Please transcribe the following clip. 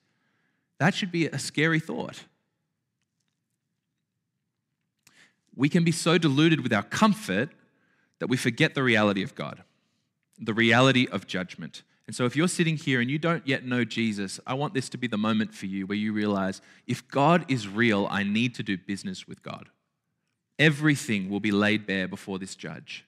that should be a scary thought. We can be so deluded with our comfort that we forget the reality of God. The reality of judgment. And so, if you're sitting here and you don't yet know Jesus, I want this to be the moment for you where you realize if God is real, I need to do business with God. Everything will be laid bare before this judge.